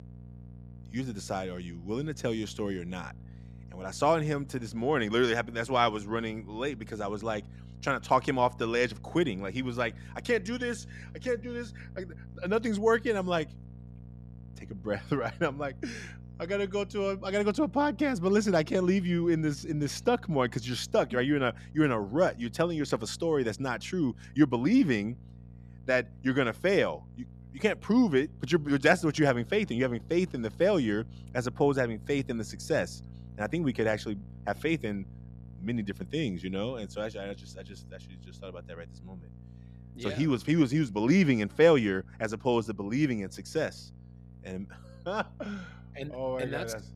you have to decide. Are you willing to tell your story or not? And what I saw in him to this morning literally happened. That's why I was running late because I was like trying to talk him off the ledge of quitting. Like he was like, "I can't do this. I can't do this. I, nothing's working." I'm like, "Take a breath, right?" I'm like, "I gotta go to a. I gotta go to a podcast." But listen, I can't leave you in this in this stuck mode because you're stuck. Right? You're in a you're in a rut. You're telling yourself a story that's not true. You're believing that you're gonna fail. You, you can't prove it, but you're, that's what you're having faith in. You're having faith in the failure as opposed to having faith in the success. And I think we could actually have faith in many different things, you know. And so actually, I, I just actually I just, I just thought about that right this moment. Yeah. So he was he was he was believing in failure as opposed to believing in success. And and, oh and God, that's, that's